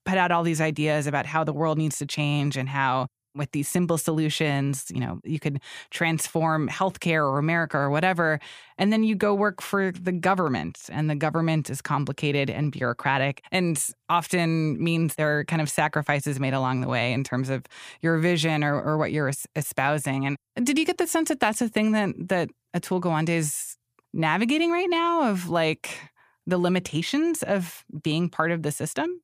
put out all these ideas about how the world needs to change and how. With these simple solutions, you know you could transform healthcare or America or whatever, and then you go work for the government, and the government is complicated and bureaucratic, and often means there are kind of sacrifices made along the way in terms of your vision or, or what you're espousing. And did you get the sense that that's a thing that that Atul Gawande is navigating right now, of like the limitations of being part of the system?